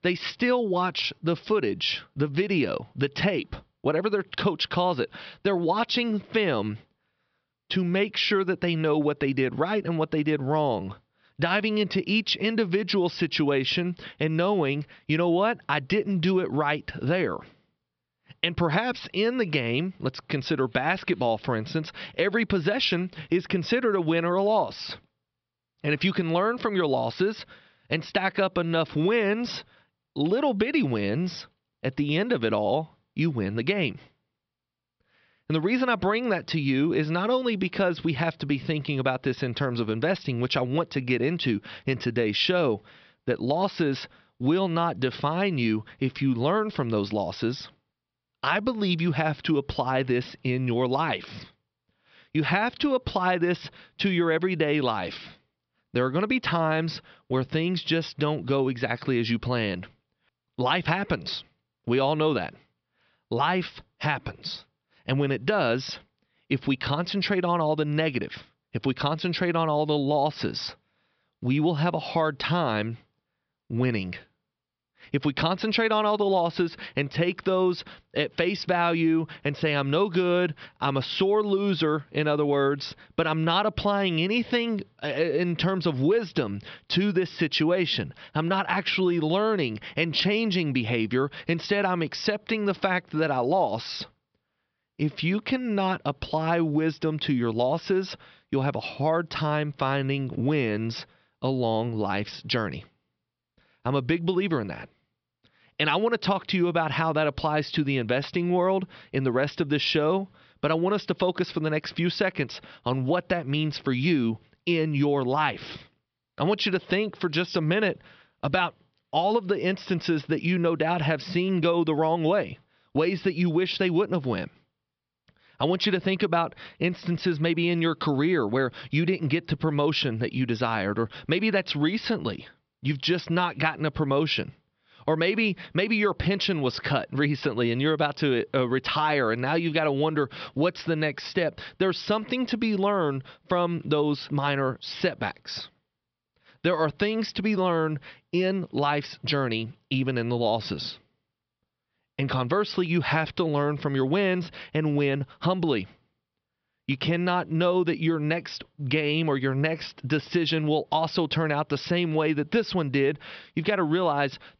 they still watch the footage, the video, the tape. Whatever their coach calls it, they're watching them to make sure that they know what they did right and what they did wrong, diving into each individual situation and knowing, you know what, I didn't do it right there. And perhaps in the game, let's consider basketball, for instance, every possession is considered a win or a loss. And if you can learn from your losses and stack up enough wins, little bitty wins, at the end of it all, you win the game. And the reason I bring that to you is not only because we have to be thinking about this in terms of investing, which I want to get into in today's show, that losses will not define you if you learn from those losses. I believe you have to apply this in your life. You have to apply this to your everyday life. There are going to be times where things just don't go exactly as you planned. Life happens, we all know that. Life happens. And when it does, if we concentrate on all the negative, if we concentrate on all the losses, we will have a hard time winning. If we concentrate on all the losses and take those at face value and say, I'm no good, I'm a sore loser, in other words, but I'm not applying anything in terms of wisdom to this situation, I'm not actually learning and changing behavior. Instead, I'm accepting the fact that I lost. If you cannot apply wisdom to your losses, you'll have a hard time finding wins along life's journey. I'm a big believer in that and i want to talk to you about how that applies to the investing world in the rest of this show but i want us to focus for the next few seconds on what that means for you in your life i want you to think for just a minute about all of the instances that you no doubt have seen go the wrong way ways that you wish they wouldn't have went i want you to think about instances maybe in your career where you didn't get the promotion that you desired or maybe that's recently you've just not gotten a promotion or maybe maybe your pension was cut recently and you're about to retire and now you've got to wonder what's the next step there's something to be learned from those minor setbacks there are things to be learned in life's journey even in the losses and conversely you have to learn from your wins and win humbly you cannot know that your next game or your next decision will also turn out the same way that this one did you've got to realize